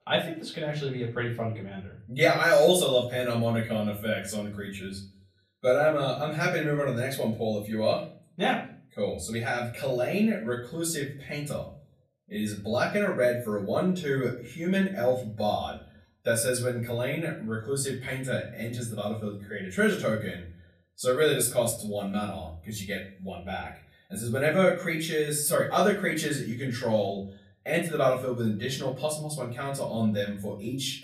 I think this could actually be a pretty fun commander. Yeah, I also love Panharmonicon effects on creatures. But I'm uh I'm happy to move on to the next one, Paul. If you are now. Yeah. Cool. So we have kalane Reclusive Painter. It is black and a red for a one two human elf bard. That says when Kalane, Reclusive Painter enters the battlefield, create a treasure token. So it really just costs one mana because you get one back. And it says whenever creatures, sorry, other creatures you control enter the battlefield with an additional plus one plus one counter on them for each